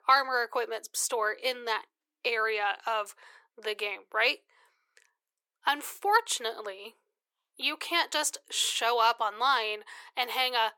armor equipment store in that area of the game, right? Unfortunately, you can't just show up online and hang a